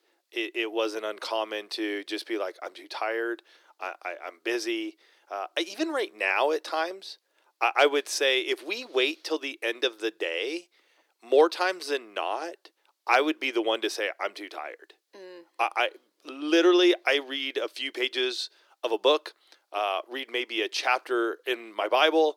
it, it wasn't uncommon to just be like i'm too tired i, I i'm busy uh, even right now at times I, I would say if we wait till the end of the day more times than not I would be the one to say I'm too tired. Mm. I, I literally I read a few pages of a book, uh, read maybe a chapter in my Bible,